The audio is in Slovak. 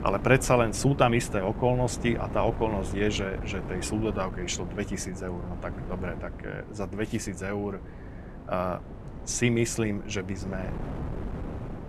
ale predsa len sú tam isté okolnosti a tá okolnosť je, že, že tej súdodávke išlo 2000 eur. No tak dobre, tak za 2000 eur a, si myslím, že by sme